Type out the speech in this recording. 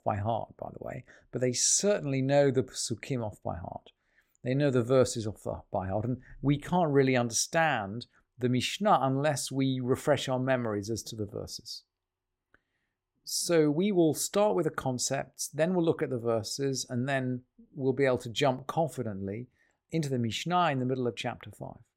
by heart, by the way, but they certainly know the Pasukim off by heart. They know the verses off by heart. And we can't really understand the Mishnah unless we refresh our memories as to the verses. So we will start with the concepts, then we'll look at the verses, and then we'll be able to jump confidently into the Mishnah in the middle of chapter 5.